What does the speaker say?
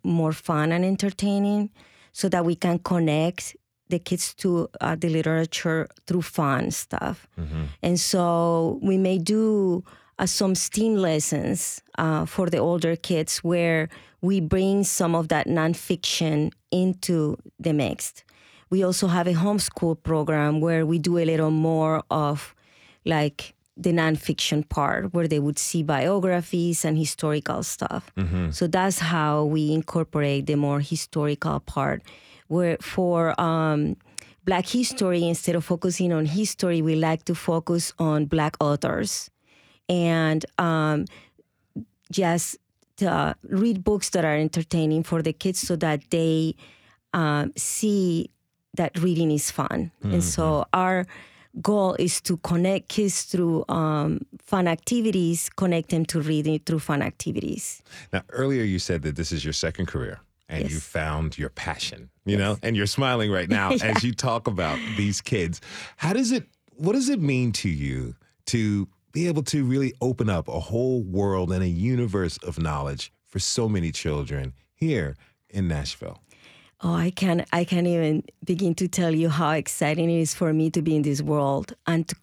more fun and entertaining so that we can connect the kids to uh, the literature through fun stuff. Mm-hmm. And so we may do. Uh, some STEAM lessons uh, for the older kids where we bring some of that nonfiction into the mix. We also have a homeschool program where we do a little more of like the nonfiction part where they would see biographies and historical stuff. Mm-hmm. So that's how we incorporate the more historical part. Where for um, Black history, instead of focusing on history, we like to focus on Black authors and um, just to, uh, read books that are entertaining for the kids so that they uh, see that reading is fun mm-hmm. and so our goal is to connect kids through um, fun activities connect them to reading through fun activities now earlier you said that this is your second career and yes. you found your passion you yes. know and you're smiling right now yeah. as you talk about these kids how does it what does it mean to you to be able to really open up a whole world and a universe of knowledge for so many children here in Nashville. Oh, I can't, I can't even begin to tell you how exciting it is for me to be in this world and to